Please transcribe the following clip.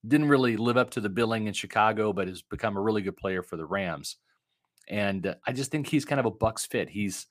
didn't really live up to the billing in chicago but has become a really good player for the rams and uh, i just think he's kind of a bucks fit he's